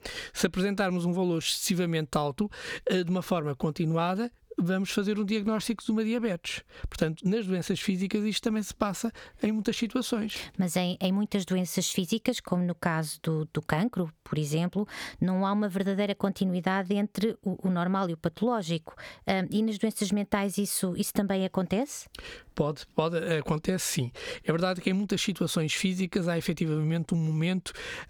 Se apresentarmos um valor excessivamente alto, de uma forma continuada. Vamos fazer um diagnóstico de uma diabetes. Portanto, nas doenças físicas, isto também se passa em muitas situações. Mas em, em muitas doenças físicas, como no caso do, do cancro, por exemplo, não há uma verdadeira continuidade entre o, o normal e o patológico. E nas doenças mentais, isso, isso também acontece? Pode, pode, acontece sim. É verdade que em muitas situações físicas há efetivamente um momento